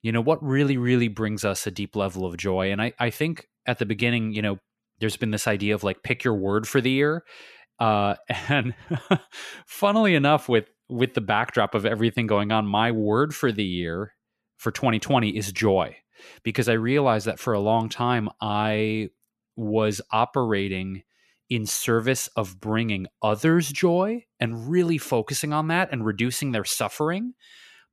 you know what really really brings us a deep level of joy and I, I think at the beginning you know there's been this idea of like pick your word for the year uh and funnily enough with with the backdrop of everything going on my word for the year for 2020 is joy because I realized that for a long time I was operating in service of bringing others joy and really focusing on that and reducing their suffering.